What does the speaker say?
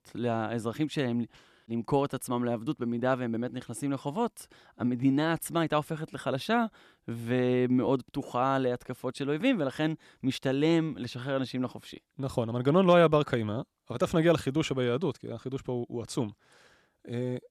לאזרחים שלהם למכור את עצמם לעבדות, במידה והם באמת נכנסים לחובות, המדינה עצמה הייתה הופכת לחלשה, ומאוד פתוחה להתקפות של אויבים, ולכן משתלם לשחרר אנשים לחופשי. נכון, המנגנון לא היה בר קיימא, אבל תכף נגיע לחידוש שביהדות, כי החידוש פה הוא, הוא עצום. Uh,